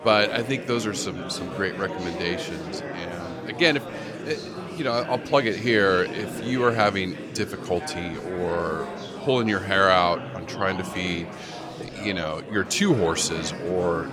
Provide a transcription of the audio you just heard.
But I think those are some, some great recommendations. And again, if, you know, I'll plug it here. If you are having difficulty or pulling your hair out on trying to feed, you know, your two horses or